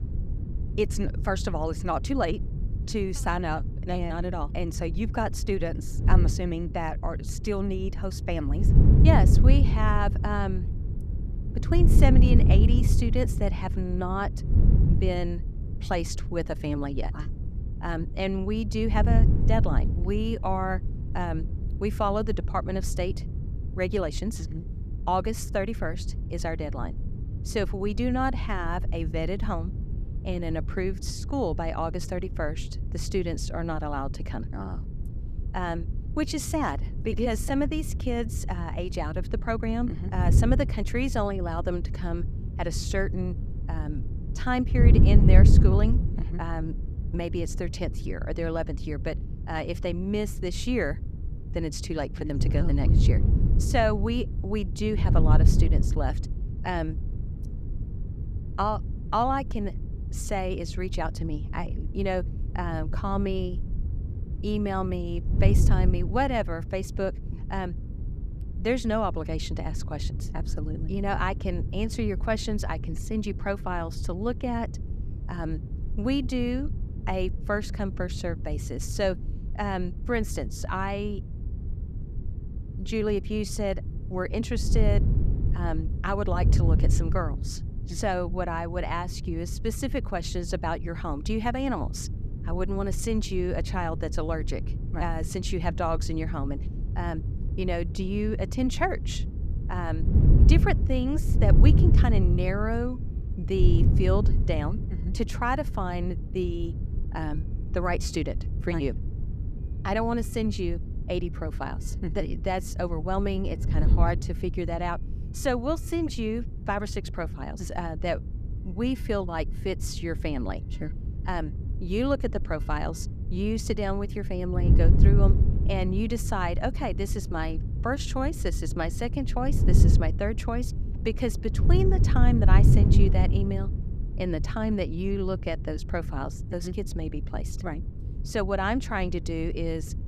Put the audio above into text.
it's first of all it's not too late to sign up, no, and, not at all. And so you've got students, I'm assuming that are still need host families. Yes, we have um, between 70 and 80 students that have not been placed with a family yet. Wow. Um, and we do have a deadline. We are, um, we follow the Department of State regulations. Mm-hmm. August 31st is our deadline. So if we do not have a vetted home in an approved school by August 31st, the students are not allowed to come. Oh. Um, which is sad because is. some of these kids uh, age out of the program. Mm-hmm. Uh, some of the countries only allow them to come at a certain um, time period in their schooling. Mm-hmm. Um, maybe it's their 10th year or their 11th year, but uh, if they miss this year, then it's too late for it them to go coming. the next year. So we, we do have a lot of students left. Um, all, all I can Say, is reach out to me. I, you know, um, call me, email me, FaceTime me, whatever, Facebook. Um, there's no obligation to ask questions. Absolutely. You know, I can answer your questions, I can send you profiles to look at. Um, we do a first come, first serve basis. So, um, for instance, I, Julie, if you said we're interested, um, I would like to look at some girls. So, what I would ask you is specific questions about your home. Do you have animals? I wouldn't want to send you a child that's allergic right. uh, since you have dogs in your home. And, um, you know, do you attend church? Um, different things that we can kind of narrow the field down mm-hmm. to try to find the, um, the right student for right. you. I don't want to send you 80 profiles. Mm-hmm. That, that's overwhelming. It's kind of hard to figure that out. So we'll send you five or six profiles uh, that we feel like fits your family. Sure. Um, you look at the profiles. You sit down with your family and go through them. And you decide, okay, this is my first choice. This is my second choice. This is my third choice. Because between the time that I send you that email and the time that you look at those profiles, those mm-hmm. kids may be placed. Right. So what I'm trying to do is...